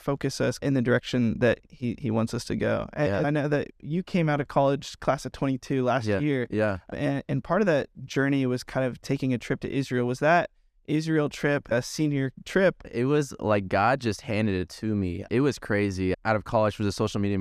focus us in the direction that he, he wants us to go. And yeah. I know that you came out of college, class of twenty two last yeah. year. Yeah. And and part of that journey was kind of taking a trip to Israel. Was that Israel trip, a senior trip? It was like God just handed it to me. It was crazy. Out of college was a social media